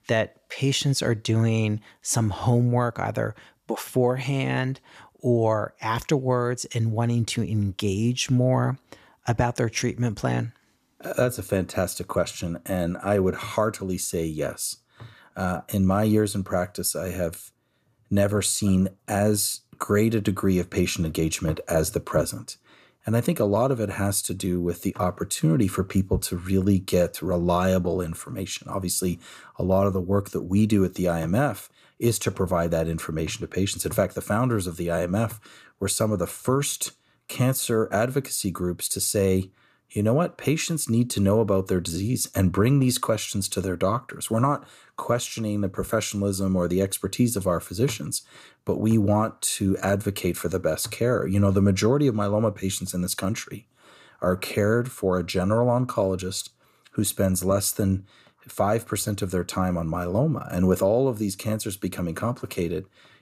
that patients are doing some homework either beforehand? Or afterwards, and wanting to engage more about their treatment plan? That's a fantastic question. And I would heartily say yes. Uh, in my years in practice, I have never seen as great a degree of patient engagement as the present. And I think a lot of it has to do with the opportunity for people to really get reliable information. Obviously, a lot of the work that we do at the IMF is to provide that information to patients. In fact, the founders of the IMF were some of the first cancer advocacy groups to say, you know what, patients need to know about their disease and bring these questions to their doctors. We're not questioning the professionalism or the expertise of our physicians, but we want to advocate for the best care. You know, the majority of myeloma patients in this country are cared for a general oncologist who spends less than 5% of their time on myeloma and with all of these cancers becoming complicated